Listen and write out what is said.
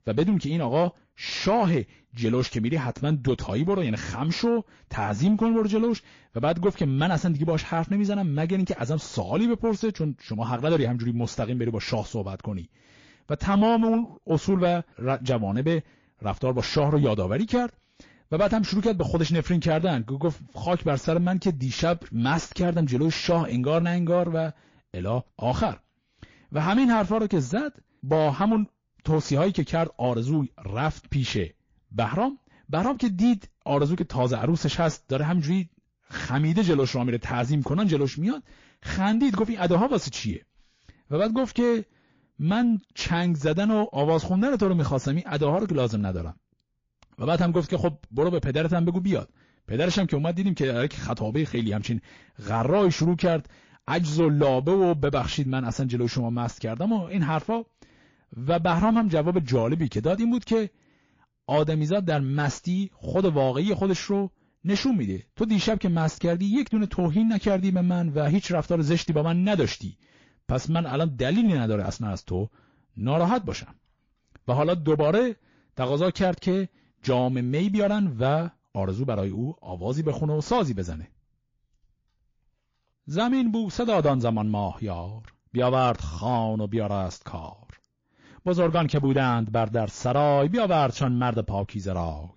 و بدون که این آقا شاه جلوش که میری حتما دوتایی برو یعنی خمشو تعظیم کن برو جلوش و بعد گفت که من اصلا دیگه باش حرف نمیزنم مگر اینکه ازم سوالی بپرسه چون شما حق نداری همجوری مستقیم بری با شاه صحبت کنی و تمام اون اصول و جوانب رفتار با شاه رو یادآوری کرد و بعد هم شروع کرد به خودش نفرین کردن که گفت خاک بر سر من که دیشب مست کردم جلوی شاه انگار نه انگار و الا آخر و همه این حرفا رو که زد با همون توصیه هایی که کرد آرزو رفت پیشه بهرام بهرام که دید آرزو که تازه عروسش هست داره همجوری خمیده جلوش را میره تعظیم کنن جلوش میاد خندید گفت این اداها واسه چیه و بعد گفت که من چنگ زدن و آواز خوندن تو رو میخواستم این اداها رو که لازم ندارم و بعد هم گفت که خب برو به پدرت هم بگو بیاد پدرش هم که اومد دیدیم که یک خطابه خیلی همچین غرای شروع کرد عجز و لابه و ببخشید من اصلا جلوی شما مست کردم و این حرفا و بهرام هم جواب جالبی که داد این بود که آدمیزاد در مستی خود واقعی خودش رو نشون میده تو دیشب که مست کردی یک دونه توهین نکردی به من و هیچ رفتار زشتی با من نداشتی پس من الان دلیلی نداره اصلا از تو ناراحت باشم و حالا دوباره تقاضا کرد که جام می بیارن و آرزو برای او آوازی بخونه و سازی بزنه زمین بو سدادان زمان ماه یار بیاورد خان و بیارست کار بزرگان که بودند بر در سرای بیاورد چون مرد پاکی